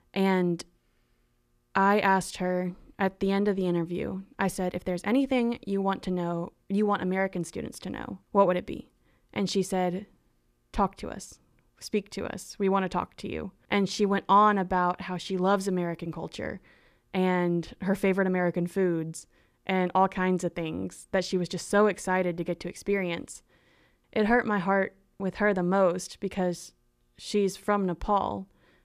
And I asked her, at the end of the interview, I said, If there's anything you want to know, you want American students to know, what would it be? And she said, Talk to us, speak to us. We want to talk to you. And she went on about how she loves American culture and her favorite American foods and all kinds of things that she was just so excited to get to experience. It hurt my heart with her the most because she's from Nepal